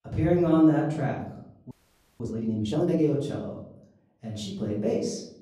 appearing on that track was a lady named Michelle Ocello, And she played bass.